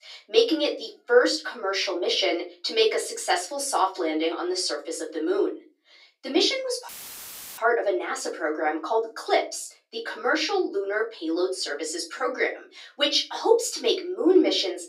making it the first commercial mission to make a successful soft landing on the surface of the Moon. The mission was part of a NASA program called CLPS, the Commercial Lunar Payload Services Program, which hopes to make moon missions